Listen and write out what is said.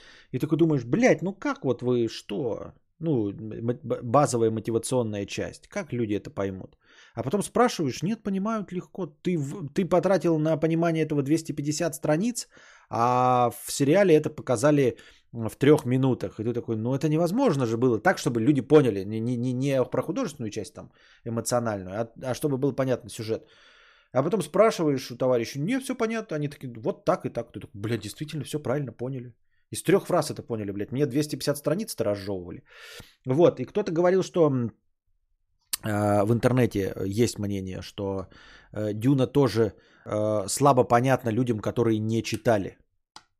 И такой думаешь, блять, ну как вот вы что? Ну, базовая мотивационная часть. Как люди это поймут? А потом спрашиваешь: нет, понимают легко. Ты, ты потратил на понимание этого 250 страниц, а в сериале это показали. В трех минутах. И ты такой, ну это невозможно же было. Так, чтобы люди поняли. Не, не, не про художественную часть там, эмоциональную. А, а чтобы был понятный сюжет. А потом спрашиваешь у товарищей. не все понятно. Они такие, вот так и так. Ты такой, блядь, действительно все правильно поняли. Из трех фраз это поняли, блядь. Мне 250 страниц-то разжевывали. Вот. И кто-то говорил, что э, в интернете есть мнение, что э, Дюна тоже э, слабо понятно людям, которые не читали.